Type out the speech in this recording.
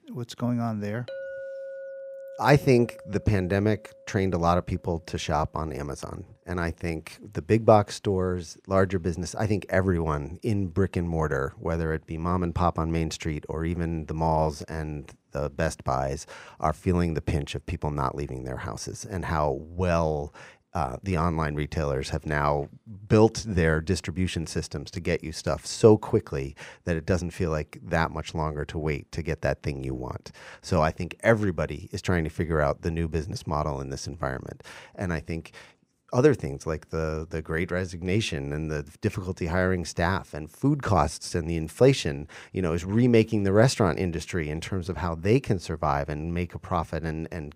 what's going on there i think the pandemic trained a lot of people to shop on amazon and i think the big box stores larger business i think everyone in brick and mortar whether it be mom and pop on main street or even the malls and the best buys are feeling the pinch of people not leaving their houses and how well uh, the online retailers have now built their distribution systems to get you stuff so quickly that it doesn't feel like that much longer to wait to get that thing you want. So I think everybody is trying to figure out the new business model in this environment. And I think. Other things like the the great resignation and the difficulty hiring staff and food costs and the inflation, you know, is remaking the restaurant industry in terms of how they can survive and make a profit and, and